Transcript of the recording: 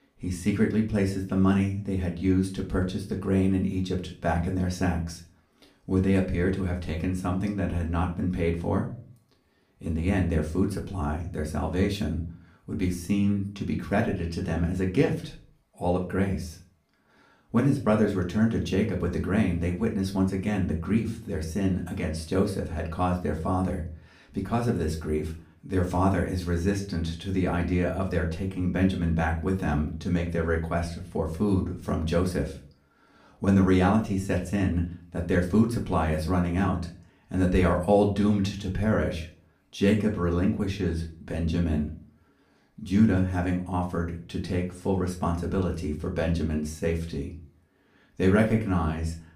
He secretly places the money they had used to purchase the grain in Egypt back in their sacks. Would they appear to have taken something that had not been paid for? In the end, their food supply, their salvation, would be seen to be credited to them as a gift all of grace. When his brothers return to Jacob with the grain, they witness once again the grief their sin against Joseph had caused their father. Because of this grief, their father is resistant to the idea of their taking Benjamin back with them to make their request for food from Joseph. When the reality sets in that their food supply is running out, and that they are all doomed to perish, Jacob relinquishes Benjamin, Judah having offered to take full responsibility for Benjamin's safety. They recognize